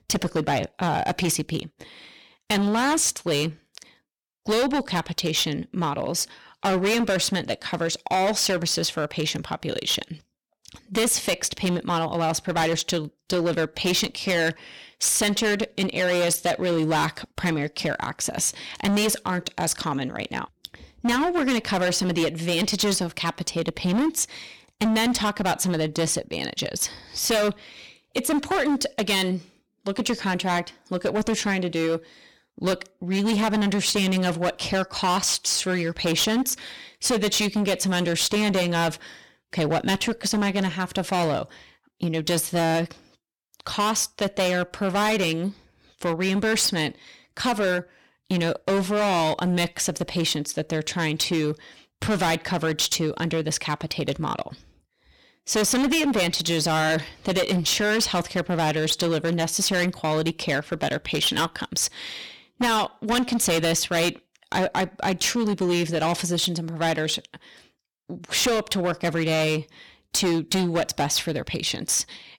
typically by a, a pcp and lastly global capitation models are reimbursement that covers all services for a patient population. This fixed payment model allows providers to deliver patient care centered in areas that really lack primary care access, and these aren't as common right now. Now, we're going to cover some of the advantages of capitated payments and then talk about some of the disadvantages. So, it's important again, look at your contract, look at what they're trying to do look really have an understanding of what care costs for your patients so that you can get some understanding of okay what metrics am I going to have to follow you know does the cost that they are providing for reimbursement cover you know overall a mix of the patients that they're trying to provide coverage to under this capitated model so some of the advantages are that it ensures healthcare providers deliver necessary and quality care for better patient outcomes now one can say this right I, I, I truly believe that all physicians and providers show up to work every day to do what's best for their patients